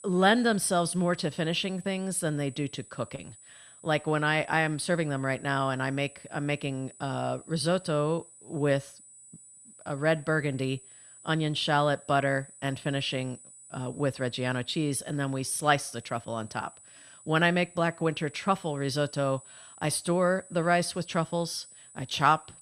lend themselves more to finishing things than they do to cooking. like when i I am serving them right now and i make I'm making a uh, risotto with a red burgundy, onion shallot, butter, and finishing uh, with Reggiano cheese, and then we slice the truffle on top. When I make black winter truffle risotto, I store the rice with truffles. I chop